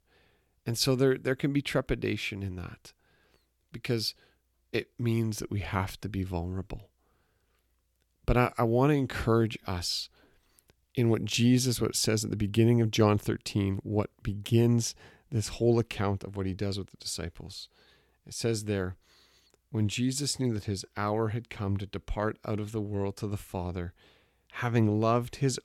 And so there, there can be trepidation in that because it means that we have to be vulnerable. But I, I want to encourage us in what Jesus what it says at the beginning of John thirteen, what begins this whole account of what he does with the disciples. It says there, when Jesus knew that his hour had come to depart out of the world to the Father, having loved his